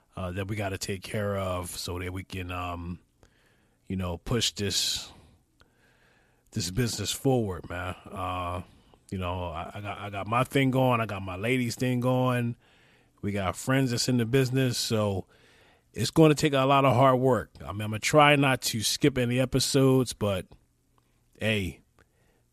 Uh, that we got to take care of, so that we can, um, you know, push this this business forward, man. Uh, you know, I, I got I got my thing going, I got my ladies thing going. We got friends that's in the business, so it's going to take a lot of hard work. I mean, I'm gonna try not to skip any episodes, but hey,